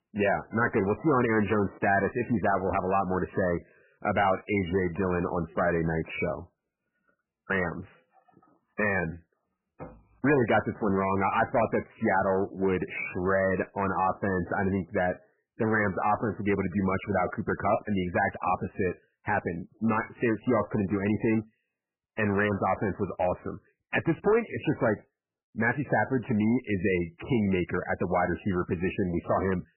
Yeah, not good. We'll see on Aaron Jones' status. If he's out, we'll have a lot more to say about AJ Dillon on Friday night's show. Rams, man, really got this one wrong. I, I thought that Seattle would shred on offense. I didn't think that the Rams' offense would be able to do much without Cooper Cup, and the exact opposite happened. Not Se- Seahawks couldn't do anything. And Rams offense was awesome. At this point, it's just like Matthew Stafford to me is a kingmaker at the wide receiver position. We saw him